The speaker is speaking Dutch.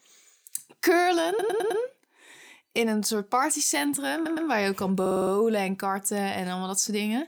curlen in een soort partycentrum. Waar je ook kan bowlen en karten en allemaal dat soort dingen.